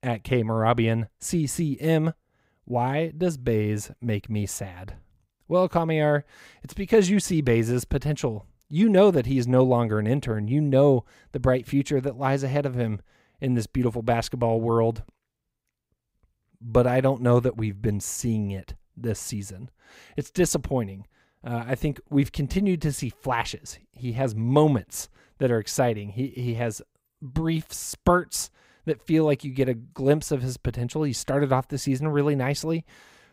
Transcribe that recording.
at C C M. Why does Bayes make me sad? Well, Kamiar, it's because you see Bayes's potential. You know that he is no longer an intern. You know the bright future that lies ahead of him in this beautiful basketball world. But I don't know that we've been seeing it this season. It's disappointing. Uh, I think we've continued to see flashes. He has moments that are exciting, he, he has brief spurts that feel like you get a glimpse of his potential. He started off the season really nicely,